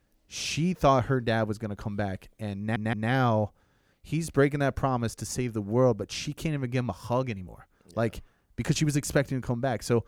she thought her dad was going to come back, and now he's breaking that promise to save the world, but she can't even give him a hug anymore. Yeah. Like, because she was expecting him to come back. So,